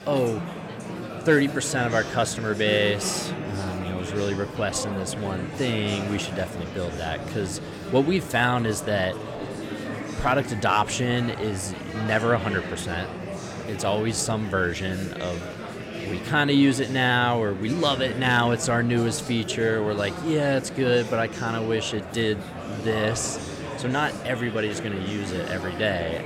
oh 30% of our customer base um, you know is really requesting this one thing we should definitely build that because what we've found is that product adoption is never 100% it's always some version of We kind of use it now, or we love it now. It's our newest feature. We're like, yeah, it's good, but I kind of wish it did this. So, not everybody's going to use it every day.